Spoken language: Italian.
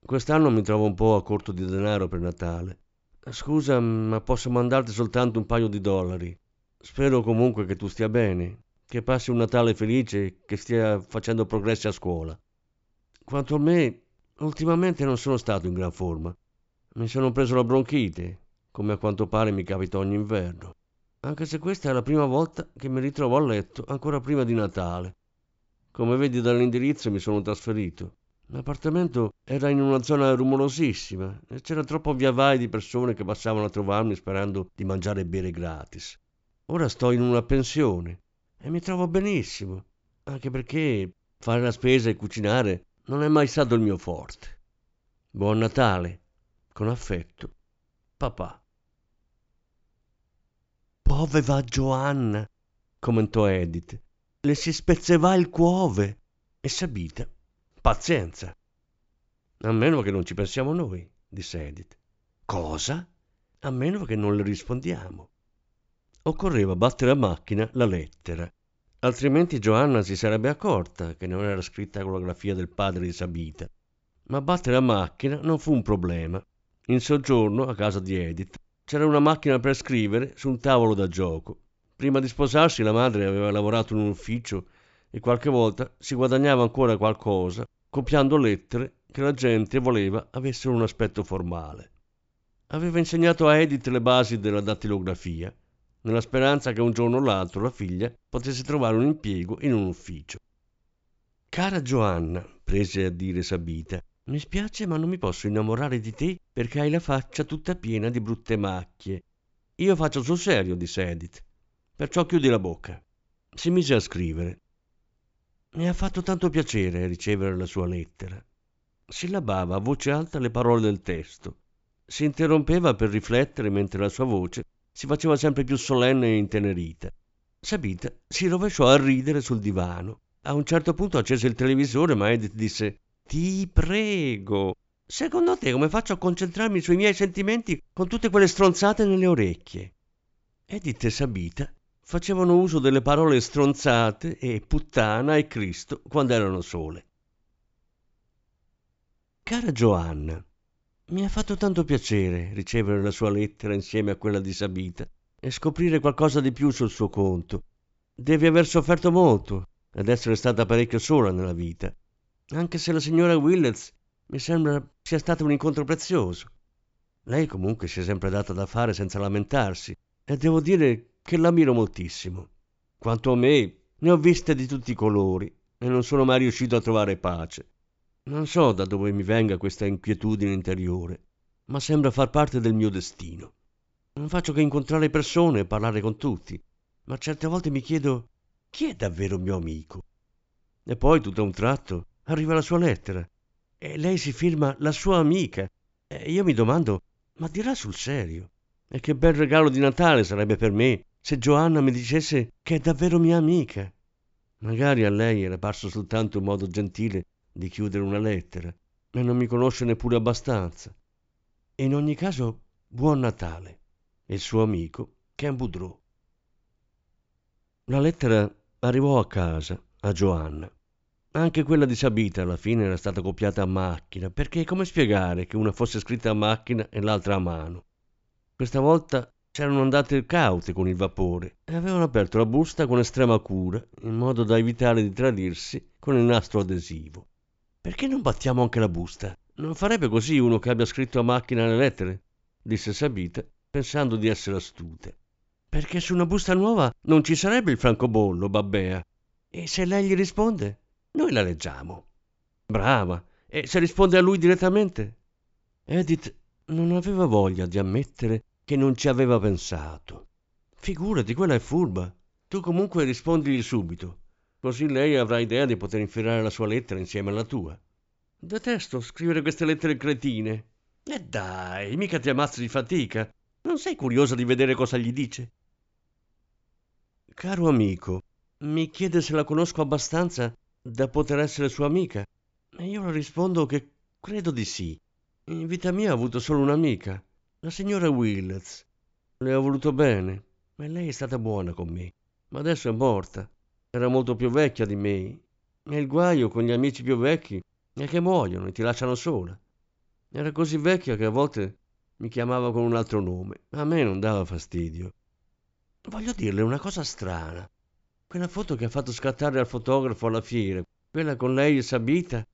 quest'anno mi trovo un po' a corto di denaro per Natale. Scusa, ma posso mandarti soltanto un paio di dollari. Spero comunque che tu stia bene. Che passi un Natale felice e che stia facendo progressi a scuola. Quanto a me, ultimamente non sono stato in gran forma. Mi sono preso la bronchite, come a quanto pare mi capita ogni inverno. Anche se questa è la prima volta che mi ritrovo a letto ancora prima di Natale. Come vedi dall'indirizzo mi sono trasferito. L'appartamento era in una zona rumorosissima e c'era troppo viavai di persone che passavano a trovarmi sperando di mangiare e bere gratis. Ora sto in una pensione. E mi trovo benissimo, anche perché fare la spesa e cucinare non è mai stato il mio forte. Buon Natale, con affetto, papà. Povera Joanna, commentò Edith. Le si spezzeva il cuore. E sabita. pazienza. A meno che non ci pensiamo noi, disse Edith. Cosa? A meno che non le rispondiamo. Occorreva battere a macchina la lettera. Altrimenti Giovanna si sarebbe accorta che non era scritta con la grafia del padre di Sabita. Ma battere a macchina non fu un problema. In soggiorno a casa di Edith c'era una macchina per scrivere su un tavolo da gioco. Prima di sposarsi, la madre aveva lavorato in un ufficio e qualche volta si guadagnava ancora qualcosa copiando lettere che la gente voleva avessero un aspetto formale. Aveva insegnato a Edith le basi della dattilografia nella speranza che un giorno o l'altro la figlia potesse trovare un impiego in un ufficio. Cara Joanna», prese a dire Sabita, mi spiace ma non mi posso innamorare di te perché hai la faccia tutta piena di brutte macchie. Io faccio sul serio, disse Edith, perciò chiudi la bocca. Si mise a scrivere. Mi ha fatto tanto piacere ricevere la sua lettera. Si lavava a voce alta le parole del testo. Si interrompeva per riflettere mentre la sua voce... Si faceva sempre più solenne e intenerita. Sabita si rovesciò a ridere sul divano. A un certo punto accese il televisore, ma Edith disse: Ti prego. Secondo te, come faccio a concentrarmi sui miei sentimenti con tutte quelle stronzate nelle orecchie? Edith e Sabita facevano uso delle parole stronzate e puttana e Cristo quando erano sole. Cara Joanna, mi ha fatto tanto piacere ricevere la sua lettera insieme a quella di Sabita e scoprire qualcosa di più sul suo conto. Devi aver sofferto molto ed essere stata parecchio sola nella vita, anche se la signora Willis mi sembra sia stata un incontro prezioso. Lei, comunque, si è sempre data da fare senza lamentarsi e devo dire che la ammiro moltissimo. Quanto a me, ne ho viste di tutti i colori e non sono mai riuscito a trovare pace. Non so da dove mi venga questa inquietudine interiore, ma sembra far parte del mio destino. Non faccio che incontrare persone e parlare con tutti, ma certe volte mi chiedo chi è davvero mio amico. E poi, tutto un tratto, arriva la sua lettera e lei si firma la sua amica e io mi domando, ma dirà sul serio? E che bel regalo di Natale sarebbe per me se Joanna mi dicesse che è davvero mia amica? Magari a lei era parso soltanto in modo gentile di chiudere una lettera e non mi conosce neppure abbastanza. E in ogni caso Buon Natale, e il suo amico Cen Boudreau. La lettera arrivò a casa a Joanne. Anche quella di Sabita alla fine era stata copiata a macchina perché è come spiegare che una fosse scritta a macchina e l'altra a mano? Questa volta c'erano andate il caute con il vapore e avevano aperto la busta con estrema cura in modo da evitare di tradirsi con il nastro adesivo. «Perché non battiamo anche la busta?» «Non farebbe così uno che abbia scritto a macchina le lettere?» disse Sabita pensando di essere astute. «Perché su una busta nuova non ci sarebbe il francobollo, babbea!» «E se lei gli risponde?» «Noi la leggiamo!» «Brava! E se risponde a lui direttamente?» Edith non aveva voglia di ammettere che non ci aveva pensato. «Figurati, quella è furba!» «Tu comunque rispondigli subito!» Così lei avrà idea di poter infilare la sua lettera insieme alla tua. Detesto scrivere queste lettere cretine. E dai, mica ti ammazzi di fatica. Non sei curiosa di vedere cosa gli dice? Caro amico, mi chiede se la conosco abbastanza da poter essere sua amica. E io le rispondo che credo di sì. In vita mia ho avuto solo un'amica, la signora Willets. Le ho voluto bene, ma lei è stata buona con me. Ma adesso è morta. Era molto più vecchia di me e il guaio con gli amici più vecchi è che muoiono e ti lasciano sola. Era così vecchia che a volte mi chiamava con un altro nome. ma A me non dava fastidio. Voglio dirle una cosa strana. Quella foto che ha fatto scattare al fotografo alla fiera, quella con lei e Sabita,